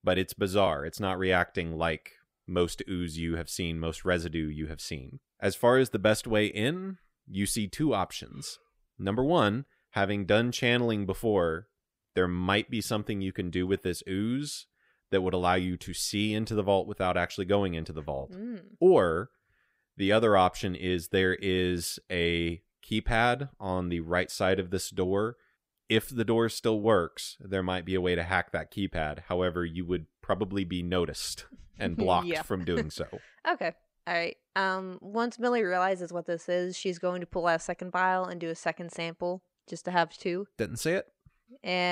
But it's bizarre. It's not reacting like most ooze you have seen, most residue you have seen. As far as the best way in, you see two options. Number one, having done channeling before, there might be something you can do with this ooze that would allow you to see into the vault without actually going into the vault. Mm. Or the other option is there is a keypad on the right side of this door. If the door still works, there might be a way to hack that keypad. However, you would probably be noticed and blocked yeah. from doing so. okay all right um once millie realizes what this is she's going to pull out a second vial and do a second sample just to have two didn't see it